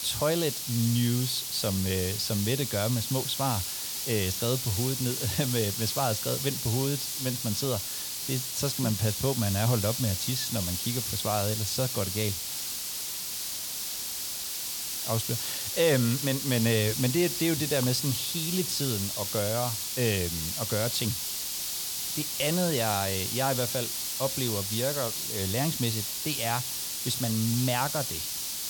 toilet news som øh, som med at gøre med små svar øh, skrevet på hovedet ned med, med svaret skrevet vendt på hovedet mens man sidder det, så skal man passe på at man er holdt op med at tisse når man kigger på svaret ellers så går det galt afsløre. Øhm, men, men, øh, men det det er jo det der med sådan hele tiden at gøre øh, at gøre ting. Det andet jeg jeg i hvert fald oplever virker læringsmæssigt det er hvis man mærker det.